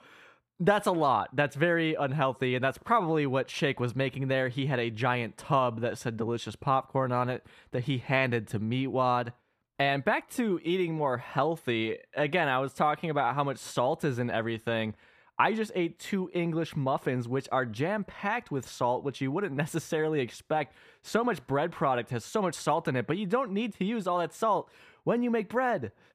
that's a lot. That's very unhealthy. And that's probably what Shake was making there. He had a giant tub that said delicious popcorn on it that he handed to Meatwad. And back to eating more healthy. Again, I was talking about how much salt is in everything. I just ate two English muffins, which are jam packed with salt, which you wouldn't necessarily expect. So much bread product has so much salt in it, but you don't need to use all that salt. When you make bread,